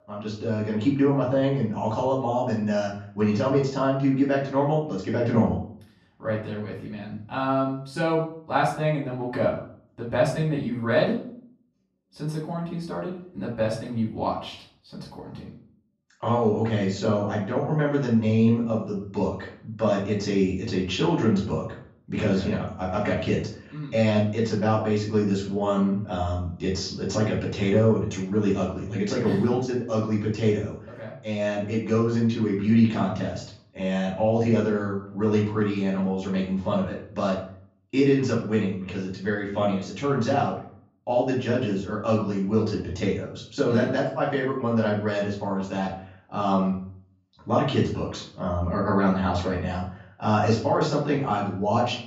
I'm just uh, going to keep doing my thing and I'll call up mom. And, uh, when you tell me it's time to get back to normal, let's get back to normal right there with you, man. Um, so last thing, and then we'll go the best thing that you've read since the quarantine started and the best thing you've watched since the quarantine oh okay so i don't remember the name of the book but it's a it's a children's book because okay. you know i've, I've got kids mm-hmm. and it's about basically this one um it's it's like a potato and it's really ugly like it's like a wilted ugly potato okay and it goes into a beauty contest and all the other really pretty animals are making fun of it but it ends up winning because it's very funny as it turns out all the judges are ugly wilted potatoes. So that mm. that's my favorite one that I've read as far as that um, a lot of kids books um, are around the house right now. Uh, as far as something I've watched,